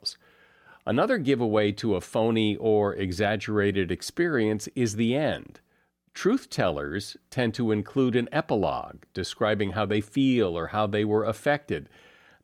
Another giveaway to a phony or exaggerated experience is the end. Truth tellers tend to include an epilogue describing how they feel or how they were affected.